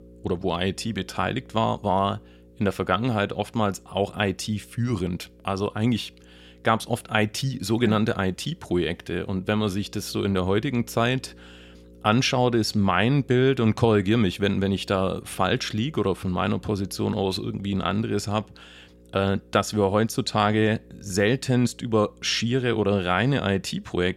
oder wo IT beteiligt war, war in der Vergangenheit oftmals auch IT-führend. Also eigentlich gab es oft IT, sogenannte IT-Projekte. Und wenn man sich das so in der heutigen Zeit anschaut, ist mein Bild, und korrigiere mich, wenn, wenn ich da falsch liege oder von meiner Position aus irgendwie ein anderes habe, dass wir heutzutage seltenst über schiere oder reine